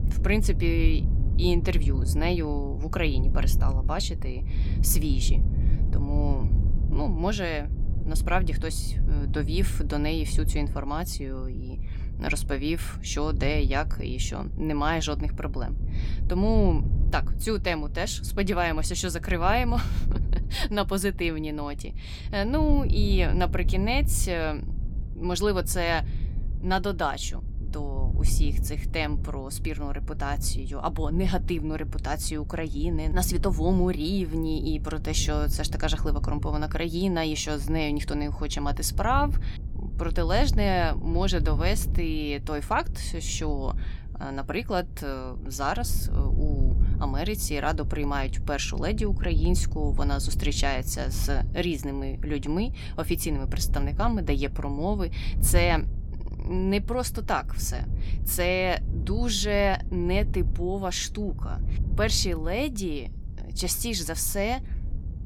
в принципі, і інтерв'ю з нею в Україні перестала бачити свіжі. Тому, ну, може, насправді хтось довів до неї всю цю інформацію і розповів, що, де, як і що. Немає жодних проблем. Тому, так, цю тему теж сподіваємося, що закриваємо на позитивній ноті. Ну і, наприкінець... Можливо, це. На додачу до усіх цих тем про спірну репутацію або негативну репутацію України на світовому рівні, і про те, що це ж така жахлива корумпована країна, і що з нею ніхто не хоче мати справ, протилежне може довести той факт, що, наприклад, зараз у Америці радо приймають першу леді українську, вона зустрічається з різними людьми, офіційними представниками, дає промови це. Не просто так все, це дуже нетипова штука. Першій леді частіше за все.